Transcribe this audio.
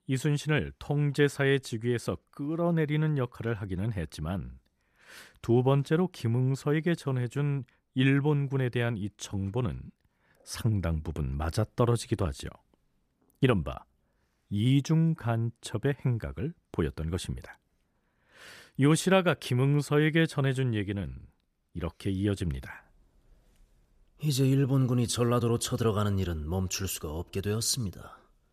이순신을 통제사의 직위에서 끌어내리는 역할을 하기는 했지만 두 번째로 김응서에게 전해준 일본군에 대한 이 정보는 상당 부분 맞아떨어지기도 하죠. 이른바 이중 간첩의 행각을 보였던 것입니다. 요시라가 김흥서에게 전해준 얘기는 이렇게 이어집니다. 이제 일본군이 전라도로 쳐들어가는 일은 멈출 수가 없게 되었습니다.